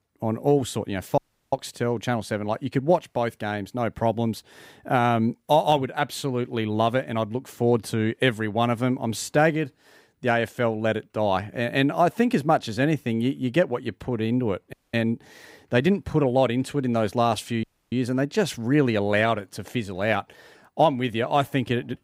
on all sort you know foxtel channel 7 like you could watch both games no problems um, I, I would absolutely love it and i'd look forward to every one of them i'm staggered the afl let it die and, and i think as much as anything you, you get what you put into it and they didn't put a lot into it in those last few years and they just really allowed it to fizzle out i'm with you i think